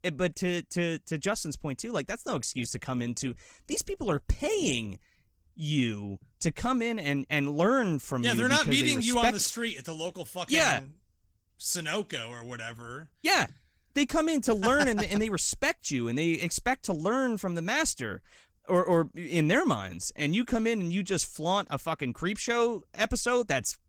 but to, to, to Justin's point too, like that's no excuse to come into, these people are paying you to come in and, and learn from yeah, you. Yeah, they're not meeting they respect, you on the street at the local fucking yeah. Sunoco or whatever. Yeah. They come in to learn and they, and they respect you and they expect to learn from the master, or, or in their minds. And you come in and you just flaunt a fucking creep show episode that's